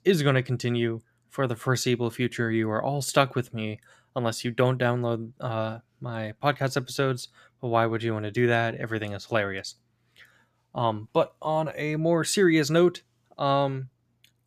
is going to continue for the foreseeable future. You are all stuck with me unless you don't download uh, my podcast episodes. But why would you want to do that? Everything is hilarious. Um, but on a more serious note, um,